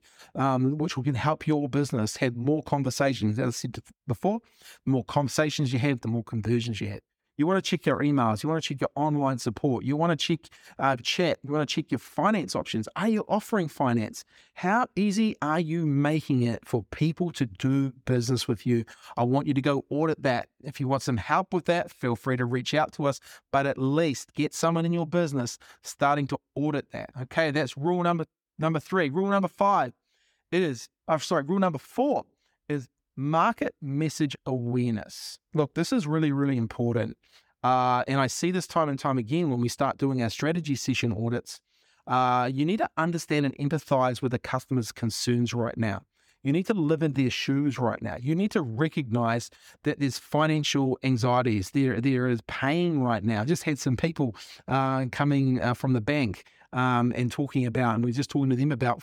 um, which will help your business have more conversations. As I said before, the more conversations you have, the more conversions you have. You want to check your emails. You want to check your online support. You want to check uh, chat. You want to check your finance options. Are you offering finance? How easy are you making it for people to do business with you? I want you to go audit that. If you want some help with that, feel free to reach out to us. But at least get someone in your business starting to audit that. Okay, that's rule number number three. Rule number five is. I'm oh, sorry. Rule number four is market message awareness look this is really really important uh, and i see this time and time again when we start doing our strategy session audits uh, you need to understand and empathize with the customer's concerns right now you need to live in their shoes right now. you need to recognise that there's financial anxieties there. there is pain right now. I just had some people uh, coming uh, from the bank um, and talking about, and we we're just talking to them about